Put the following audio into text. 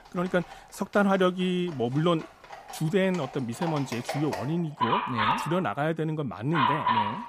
그러니까 석탄 화력이 뭐 물론 주된 어떤 미세먼지의 주요 원인이고 네. 줄여나가야 되는 건 맞는데 네.